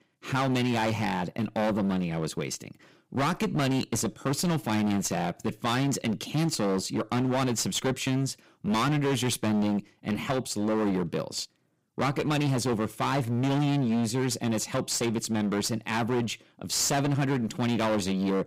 how many I had and all the money I was wasting. Rocket Money is a personal finance app that finds and cancels your unwanted subscriptions, monitors your spending, and helps lower your bills. Rocket Money has over five million users and has helped save its members an average of seven hundred and twenty dollars a year,